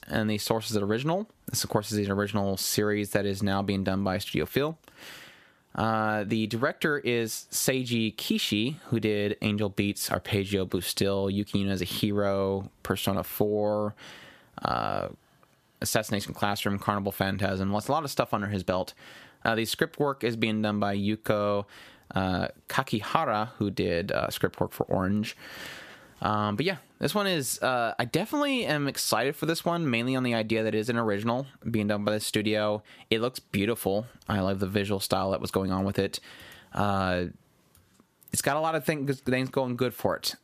and the sources are original. This, of course, is an original series that is now being done by Studio Feel. Uh, the director is Seiji Kishi, who did Angel Beats, Arpeggio, Still, Yuki Yuna as a Hero, Persona 4, uh, Assassination Classroom, Carnival Phantasm. Well, Lots of stuff under his belt. Uh, the script work is being done by Yuko uh, Kakihara, who did uh, script work for Orange. Um, but yeah, this one is. Uh, I definitely am excited for this one, mainly on the idea that it is an original being done by the studio. It looks beautiful. I love the visual style that was going on with it. Uh, it's got a lot of things, things going good for it.